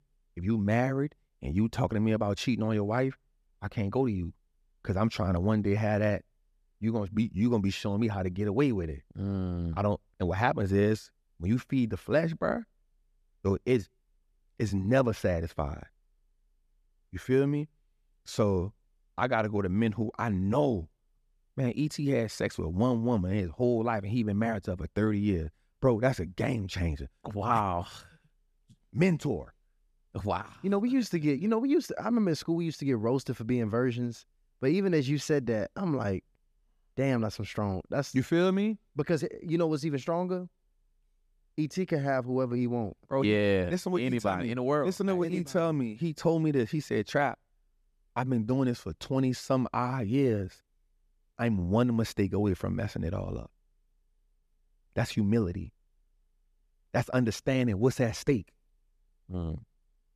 if you married and you talking to me about cheating on your wife, I can't go to you because I'm trying to one day have that. You going to be you gonna be showing me how to get away with it. Mm. I don't. And what happens is when you feed the flesh, bro, it's it's never satisfied. You feel me? So I gotta go to men who I know. Man, Et has sex with one woman his whole life, and he been married to for thirty years, bro. That's a game changer. Wow. wow, mentor. Wow. You know, we used to get. You know, we used to. I remember in school we used to get roasted for being virgins. But even as you said that, I'm like, damn, that's some strong. That's you feel me? Because you know what's even stronger. Et can have whoever he want, bro. Yeah, listen what anybody in the world. Listen to Not what anybody. he told me. He told me that he said, "Trap, I've been doing this for twenty some odd years. I'm one mistake away from messing it all up." That's humility. That's understanding what's at stake. Mm.